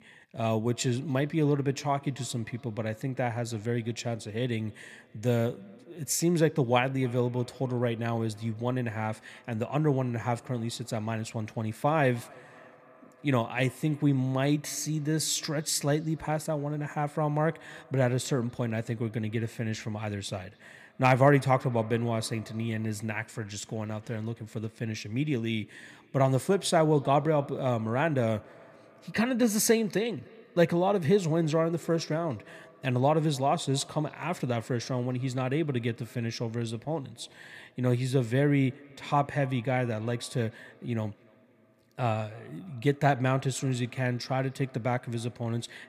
which is might be a little bit chalky to some people but i think that has a very good chance of hitting the it seems like the widely available total right now is the one and a half and the under one and a half currently sits at minus 125 you know, I think we might see this stretch slightly past that one and a half round mark, but at a certain point, I think we're going to get a finish from either side. Now, I've already talked about Benoit Saint Denis and his knack for just going out there and looking for the finish immediately. But on the flip side, well, Gabriel uh, Miranda, he kind of does the same thing. Like a lot of his wins are in the first round, and a lot of his losses come after that first round when he's not able to get the finish over his opponents. You know, he's a very top heavy guy that likes to, you know, uh get that mount as soon as he can try to take the back of his opponents